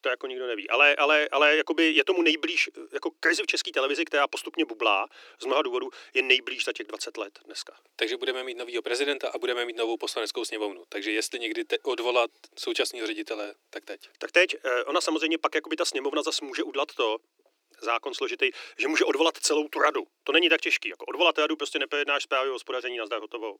to jako nikdo neví. Ale, ale, ale je tomu nejblíž, jako krizi v české televizi, která postupně bublá, z mnoha důvodů, je nejblíž za těch 20 let dneska. Takže budeme mít nového prezidenta a budeme mít novou poslaneckou sněmovnu. Takže jestli někdy te- odvolat současní ředitele, tak teď. Tak teď. Ona samozřejmě pak, by ta sněmovna zase může udlat to, zákon složitý, že může odvolat celou tu radu to není tak těžký. Jako odvolat radu, prostě nepojednáš zprávy o hospodaření nás dá hotovo.